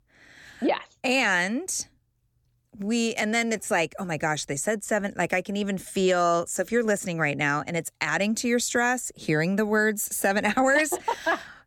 yes and we and then it's like oh my gosh they said 7 like i can even feel so if you're listening right now and it's adding to your stress hearing the words 7 hours